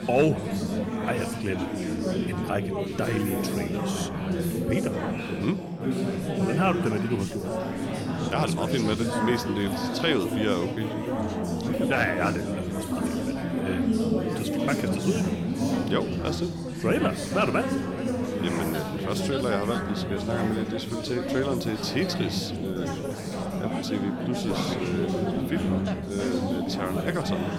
Og, ej at forklemme, en række dejlige trailers. Og Peter, mm-hmm. hvordan har du det med det, du har gjort? Jeg har det meget fint med det, mestendels. 3 ud af 4 er okay, synes jeg. Okay, der er ja, det er også meget fint med det. Øhm, så skal vi bare kaste os ud i det? Jo, lad os se. Trailers? Hvad har du valgt? Jamen, den første trailer, jeg har valgt, vi skal snakke om det, det er selvfølgelig t- traileren til Tetris. Øh, Apple TV Plus' øh, film øh, med Taron Egerton